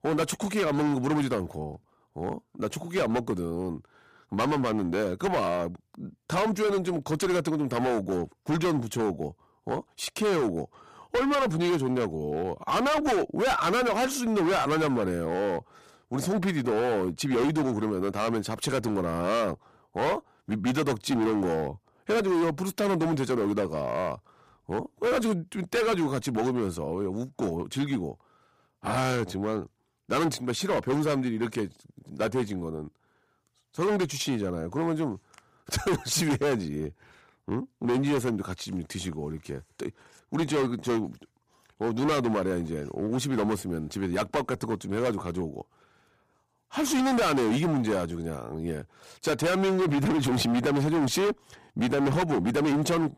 어, 나 초코케이크 안 먹는 거 물어보지도 않고, 어? 나 초코케이크 안 먹거든. 만만 봤는데, 그거 봐. 다음 주에는 좀 겉절이 같은 거좀 담아오고, 굴전 부쳐오고 어? 식혜 오고. 얼마나 분위기가 좋냐고 안 하고 왜안 하냐 고할수 있는데 왜안 하냔 말이에요. 우리 송 PD도 집 여의도고 그러면 은다음에 잡채 같은 거랑 어 미, 미더덕찜 이런 거 해가지고 이 브루스타나 놓으면 되잖아 여기다가 어 해가지고 좀 떼가지고 같이 먹으면서 웃고 즐기고 아 정말 나는 정말 싫어 배운 사람들이 이렇게 나 대해진 거는 서경대 출신이잖아요. 그러면 좀 열심히 해야지 응? 렌지 전사님도 같이 좀 드시고 이렇게. 우리 저저 저 누나도 말이야 이제 50이 넘었으면 집에서 약밥 같은 것좀 해가지고 가져오고 할수 있는데 안 해요 이게 문제야 아주 그냥 예자 대한민국의 미담의 중심 미담의 세종시 미담의 허브 미담의